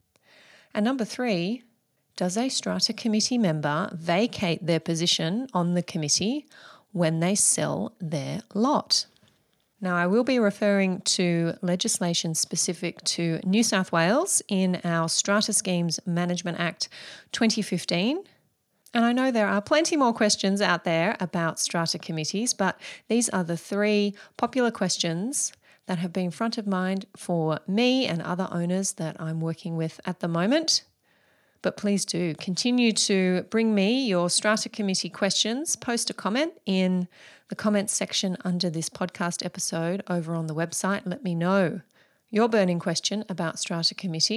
And number three, does a strata committee member vacate their position on the committee when they sell their lot? Now, I will be referring to legislation specific to New South Wales in our Strata Schemes Management Act 2015. And I know there are plenty more questions out there about strata committees, but these are the three popular questions that have been front of mind for me and other owners that I'm working with at the moment. But please do continue to bring me your Strata Committee questions. Post a comment in the comments section under this podcast episode over on the website. Let me know your burning question about Strata